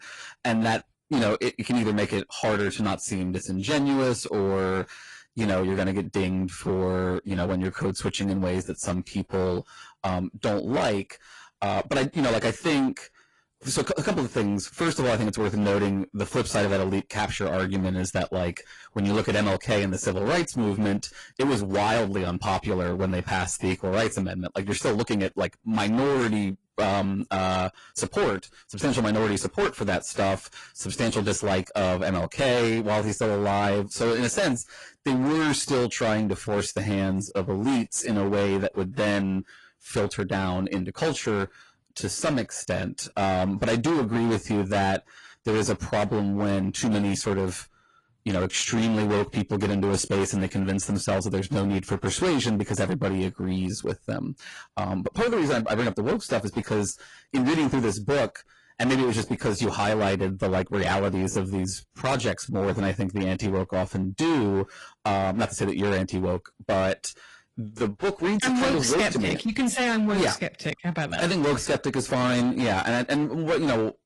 and that you know it, it can either make it harder to not seem disingenuous or you know you're going to get dinged for you know when you're code switching in ways that some people um, don't like uh, but i you know like i think so a couple of things first of all i think it's worth noting the flip side of that elite capture argument is that like when you look at mlk and the civil rights movement it was wildly unpopular when they passed the equal rights amendment like you're still looking at like minority um, uh, support substantial minority support for that stuff substantial dislike of mlk while he's still alive so in a sense they were still trying to force the hands of elites in a way that would then filter down into culture to some extent. Um, but I do agree with you that there is a problem when too many sort of, you know, extremely woke people get into a space and they convince themselves that there's no need for persuasion because everybody agrees with them. Um, but part of the reason I bring up the woke stuff is because in reading through this book, and maybe it was just because you highlighted the like realities of these projects more than I think the anti woke often do. Um, not to say that you're anti woke, but. The book reads I'm kind woke of woke skeptic. to me. You can say I'm woke yeah. skeptic. How about that? I think woke skeptic is fine. Yeah. And and what you know,